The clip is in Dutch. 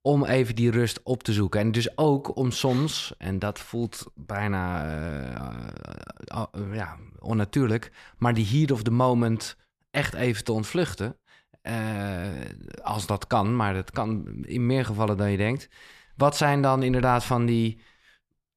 om even die rust op te zoeken. En dus ook om soms, en dat voelt bijna uh, uh, uh, uh, uh, ja, onnatuurlijk, maar die here of the moment echt even te ontvluchten, uh, als dat kan, maar dat kan in meer gevallen dan je denkt. Wat zijn dan inderdaad van die